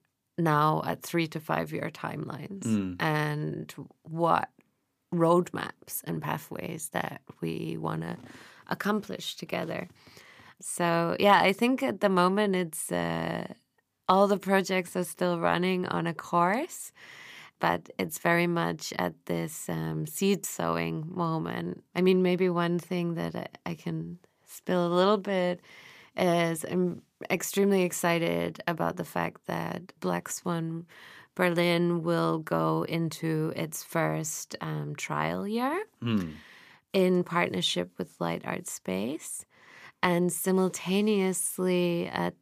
now at three to five year timelines mm. and what roadmaps and pathways that we want to accomplish together. So, yeah, I think at the moment it's uh, all the projects are still running on a course, but it's very much at this um, seed sowing moment. I mean, maybe one thing that I can spill a little bit is. I'm extremely excited about the fact that Black Swan Berlin will go into its first um, trial year mm. in partnership with Light Art Space. And simultaneously at